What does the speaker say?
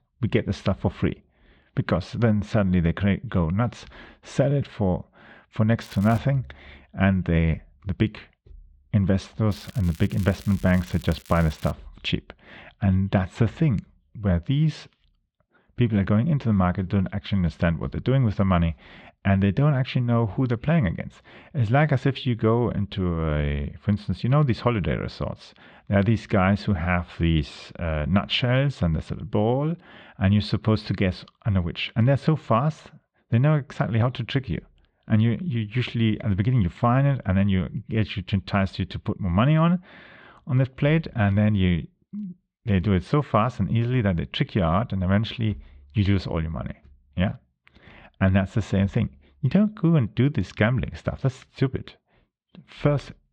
we get the stuff for free because then suddenly they create, go nuts sell it for for next to nothing and the the big investors and the big investment banks that just buy the stuff cheap and that's the thing where these people are going into the market don't actually understand what they're doing with their money and they don't actually know who they're playing against. it's like as if you go into a, for instance, you know these holiday resorts. there are these guys who have these uh, nutshells and this little ball and you're supposed to guess under which. and they're so fast. they know exactly how to trick you. and you, you usually, at the beginning, you find it and then you get you to entice you to put more money on, on this plate. and then you. They do it so fast and easily that they trick you out and eventually you lose all your money. Yeah, and that's the same thing. You don't go and do this gambling stuff. That's stupid. First